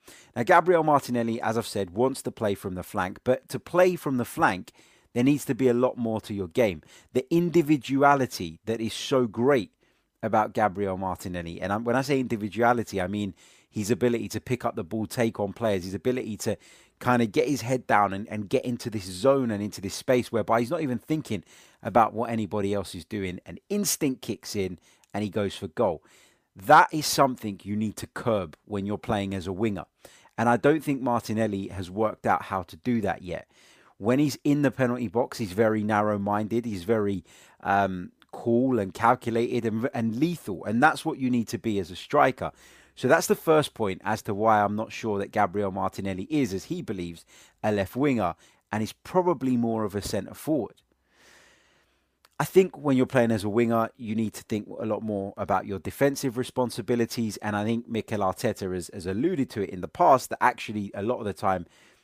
Now, Gabriel Martinelli, as I've said, wants to play from the flank, but to play from the flank, there needs to be a lot more to your game. The individuality that is so great. About Gabriel Martinelli. And when I say individuality, I mean his ability to pick up the ball, take on players, his ability to kind of get his head down and, and get into this zone and into this space whereby he's not even thinking about what anybody else is doing. And instinct kicks in and he goes for goal. That is something you need to curb when you're playing as a winger. And I don't think Martinelli has worked out how to do that yet. When he's in the penalty box, he's very narrow minded. He's very. Um, cool and calculated and, and lethal and that's what you need to be as a striker. So that's the first point as to why I'm not sure that Gabriel Martinelli is as he believes a left winger and is probably more of a center forward. I think when you're playing as a winger you need to think a lot more about your defensive responsibilities and I think Mikel Arteta has, has alluded to it in the past that actually a lot of the time